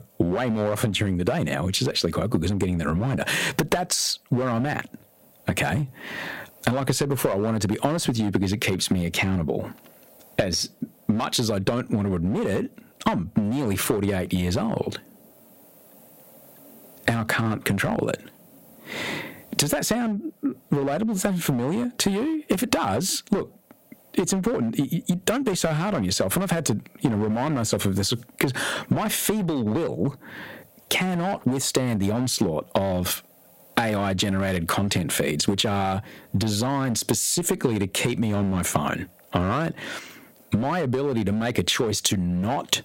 way more often during the day now, which is actually quite good because I'm getting that reminder. But that's where I'm at. Okay. And like I said before, I wanted to be honest with you because it keeps me accountable. As much as I don't want to admit it, I'm nearly 48 years old. I can't control it. Does that sound relatable? Does that sound familiar to you? If it does, look, it's important. Y- y- don't be so hard on yourself. And I've had to, you know, remind myself of this because my feeble will cannot withstand the onslaught of AI-generated content feeds, which are designed specifically to keep me on my phone. All right, my ability to make a choice to not